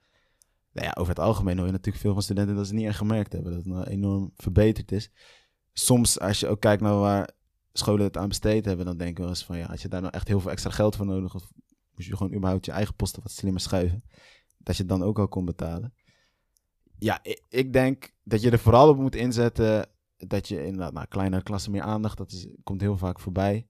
Nou ja, over het algemeen hoor je natuurlijk veel van studenten dat ze niet erg gemerkt hebben. Dat het nou enorm verbeterd is. Soms, als je ook kijkt naar waar scholen het aan besteed hebben, dan denken we eens van: ja, had je daar nou echt heel veel extra geld voor nodig? Of moest je gewoon überhaupt je eigen posten wat slimmer schuiven? Dat je het dan ook al kon betalen. Ja, ik, ik denk dat je er vooral op moet inzetten. Dat je inderdaad naar nou, kleinere klassen meer aandacht. Dat is, komt heel vaak voorbij